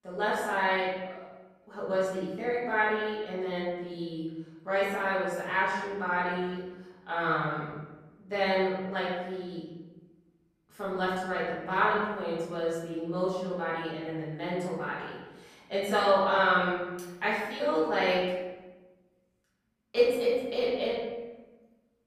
the left side was the etheric body and then the right side was the astral body um then like the from left to right the bottom points was the emotional body and then the mental body and so um i feel like it's it's it it